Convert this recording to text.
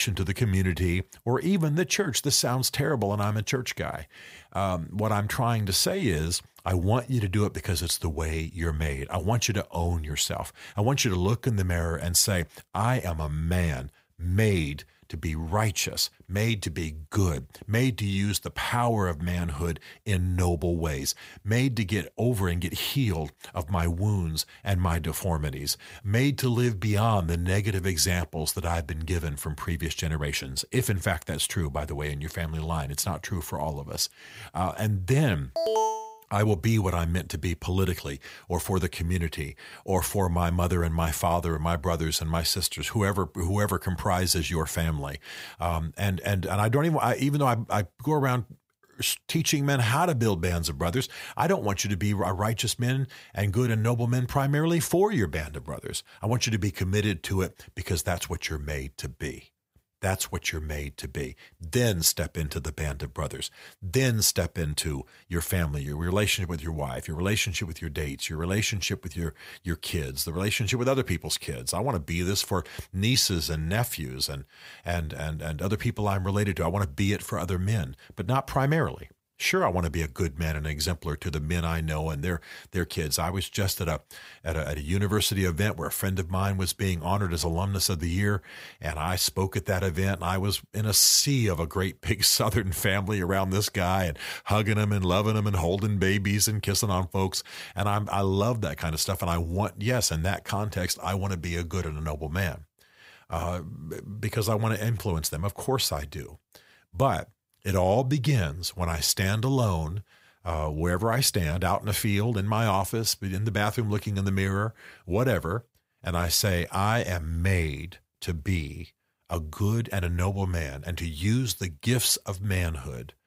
to the community or even the church. This sounds terrible, and I'm a church guy. Um, what I'm trying to say is I want you to do it because it's the way you're made. I want you to own yourself. I want you to look in the mirror and say, I am a man made. To be righteous, made to be good, made to use the power of manhood in noble ways, made to get over and get healed of my wounds and my deformities, made to live beyond the negative examples that I've been given from previous generations. If in fact that's true, by the way, in your family line, it's not true for all of us. Uh, and then I will be what I'm meant to be politically or for the community or for my mother and my father and my brothers and my sisters, whoever, whoever comprises your family. Um, and, and, and I don't even, I, even though I, I go around teaching men how to build bands of brothers, I don't want you to be a righteous men and good and noble men primarily for your band of brothers. I want you to be committed to it because that's what you're made to be. That's what you're made to be. Then step into the band of brothers. Then step into your family, your relationship with your wife, your relationship with your dates, your relationship with your, your kids, the relationship with other people's kids. I want to be this for nieces and nephews and, and, and, and other people I'm related to. I want to be it for other men, but not primarily. Sure, I want to be a good man and an exemplar to the men I know and their their kids. I was just at a, at a, at a university event where a friend of mine was being honored as alumnus of the year, and I spoke at that event. I was in a sea of a great big Southern family around this guy and hugging him and loving him and holding babies and kissing on folks, and I I love that kind of stuff. And I want yes, in that context, I want to be a good and a noble man, uh, because I want to influence them. Of course I do, but. It all begins when I stand alone uh, wherever I stand out in a field in my office, in the bathroom looking in the mirror, whatever, and I say, I am made to be a good and a noble man and to use the gifts of manhood